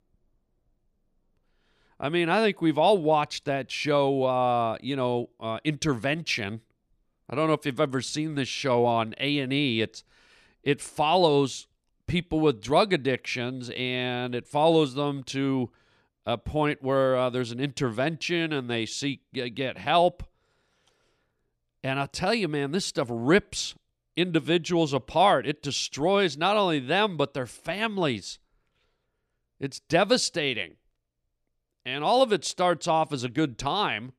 I mean, I think we've all watched that show, uh, you know, uh, Intervention. I don't know if you've ever seen this show on A and E. It's it follows. People with drug addictions, and it follows them to a point where uh, there's an intervention, and they seek uh, get help. And I will tell you, man, this stuff rips individuals apart. It destroys not only them but their families. It's devastating. And all of it starts off as a good time.